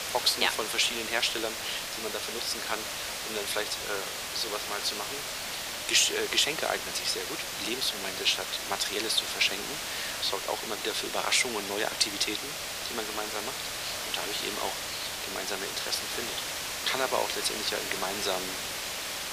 ja. von verschiedenen Herstellern, die man dafür nutzen kann, um dann vielleicht äh, sowas mal zu machen. Ges- äh, Geschenke eignen sich sehr gut, Lebensmomente statt materielles zu verschenken, sorgt auch immer wieder für Überraschungen und neue Aktivitäten, die man gemeinsam macht und dadurch eben auch gemeinsame Interessen findet. Kann aber auch letztendlich ja in gemeinsamen